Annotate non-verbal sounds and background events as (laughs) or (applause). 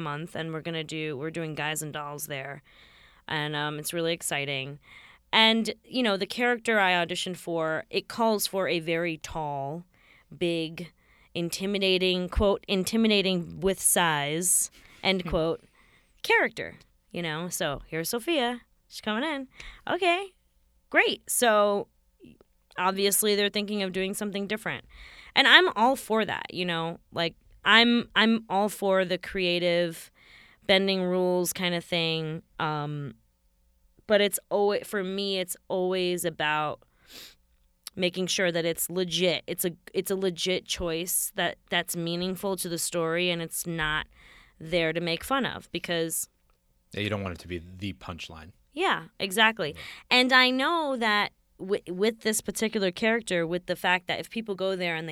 month, and we're gonna do we're doing guys and dolls there and um, it's really exciting and you know the character i auditioned for it calls for a very tall big intimidating quote intimidating with size end quote (laughs) character you know so here's sophia she's coming in okay great so obviously they're thinking of doing something different and i'm all for that you know like i'm i'm all for the creative Bending rules, kind of thing. Um, but it's always, for me, it's always about making sure that it's legit. It's a, it's a legit choice that, that's meaningful to the story and it's not there to make fun of because. Yeah, you don't want it to be the punchline. Yeah, exactly. Yeah. And I know that w- with this particular character, with the fact that if people go there and